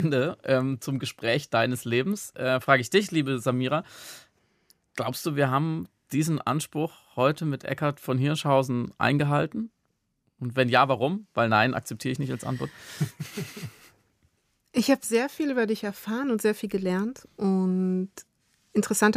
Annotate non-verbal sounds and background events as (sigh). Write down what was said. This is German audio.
ähm, zum Gespräch deines Lebens, äh, frage ich dich, liebe Samira: Glaubst du, wir haben diesen Anspruch heute mit Eckart von Hirschhausen eingehalten? Und wenn ja, warum? Weil nein, akzeptiere ich nicht als Antwort. (laughs) Ich habe sehr viel über dich erfahren und sehr viel gelernt und